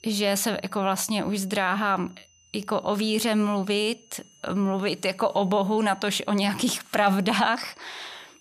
že se jako vlastně už zdráhám jako o víře mluvit, mluvit jako o Bohu na tož o nějakých pravdách